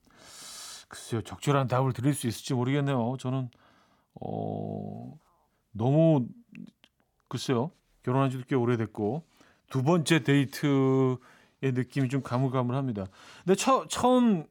글쎄요, 적절한 답을 드릴 수 있을지 모르겠네요. 저는, 어, 너무 글쎄요 결혼한지도 꽤 오래됐고 두 번째 데이트의 느낌이 좀 가물가물합니다. 근데 처음